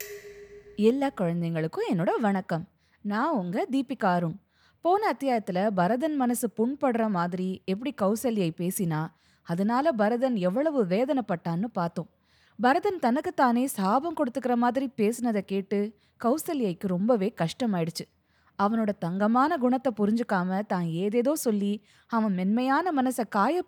எல்லா குழந்தைங்களுக்கும் என்னோட வணக்கம் நான் உங்கள் தீபிகாரும் போன அத்தியாயத்தில் பரதன் மனசு புண்படுற மாதிரி எப்படி கௌசல்யை பேசினா அதனால பரதன் எவ்வளவு வேதனைப்பட்டான்னு பார்த்தோம் பரதன் தனக்குத்தானே சாபம் கொடுத்துக்கிற மாதிரி பேசினதை கேட்டு கௌசல்யைக்கு ரொம்பவே கஷ்டமாயிடுச்சு அவனோட தங்கமான குணத்தை புரிஞ்சுக்காம தான் ஏதேதோ சொல்லி அவன் மென்மையான மனசை